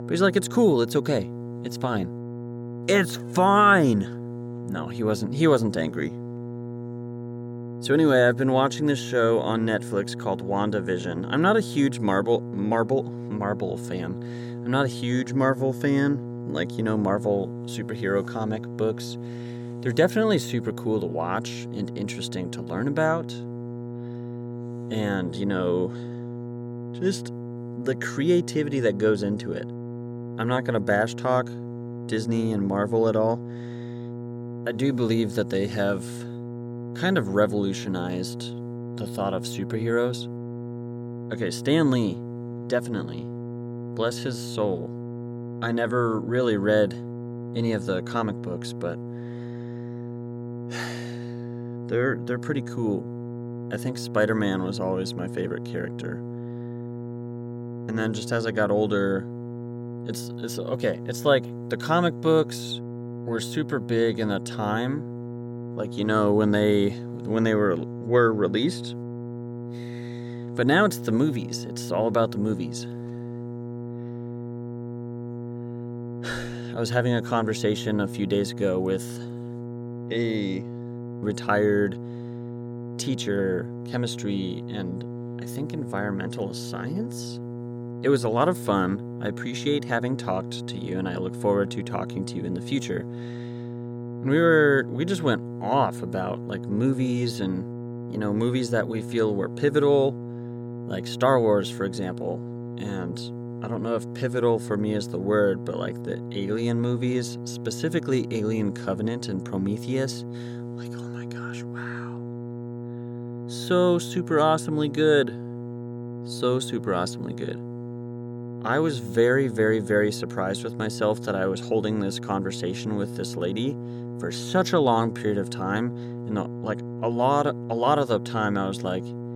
But he's like, it's cool, it's okay, it's fine. It's fine! No, he wasn't, he wasn't angry. So, anyway, I've been watching this show on Netflix called WandaVision. I'm not a huge Marvel Marble, Marble fan. I'm not a huge Marvel fan. Like, you know, Marvel superhero comic books. They're definitely super cool to watch and interesting to learn about. And, you know, just the creativity that goes into it. I'm not going to bash talk Disney and Marvel at all. I do believe that they have kind of revolutionized the thought of superheroes. Okay, Stan Lee definitely, bless his soul. I never really read any of the comic books, but they're they're pretty cool. I think Spider-Man was always my favorite character. And then just as I got older, it's it's okay, it's like the comic books were super big in the time like you know when they when they were were released but now it's the movies it's all about the movies i was having a conversation a few days ago with a retired teacher chemistry and i think environmental science it was a lot of fun i appreciate having talked to you and i look forward to talking to you in the future and we were we just went off about like movies and you know movies that we feel were pivotal, like Star Wars, for example, and I don't know if pivotal for me is the word, but like the alien movies, specifically Alien Covenant and Prometheus, like oh my gosh, wow, so super awesomely good, so super awesomely good. I was very, very, very surprised with myself that I was holding this conversation with this lady for such a long period of time and the, like a lot a lot of the time I was like